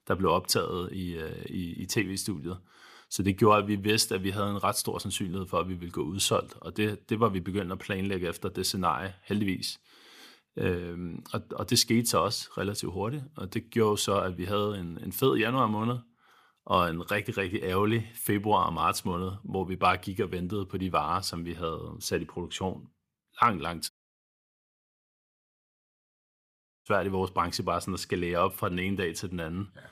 der blev optaget i, øh, i i tv-studiet. Så det gjorde, at vi vidste, at vi havde en ret stor sandsynlighed for, at vi ville gå udsolgt. Og det, det var vi begyndt at planlægge efter det scenarie, heldigvis. Øhm, og, og det skete så også relativt hurtigt. Og det gjorde så, at vi havde en, en fed januar måned og en rigtig, rigtig ærgerlig februar- og marts måned, hvor vi bare gik og ventede på de varer, som vi havde sat i produktion lang, lang tid svært i vores branche bare sådan at skalere op fra den ene dag til den anden.